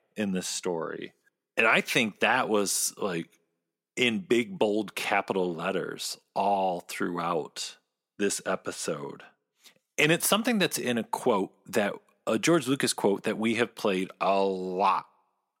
in this story. And I think that was like in big, bold, capital letters all throughout this episode. And it's something that's in a quote that a George Lucas quote that we have played a lot